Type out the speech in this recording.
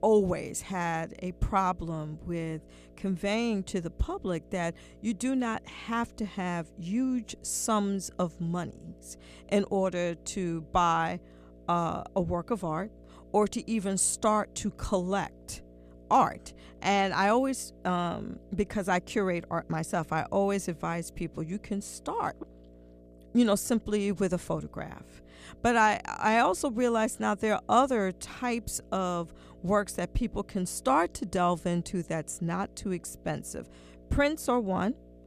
always had a problem with conveying to the public that you do not have to have huge sums of money in order to buy uh, a work of art or to even start to collect. Art and I always, um, because I curate art myself, I always advise people you can start, you know, simply with a photograph. But I, I also realize now there are other types of works that people can start to delve into that's not too expensive. Prints are one,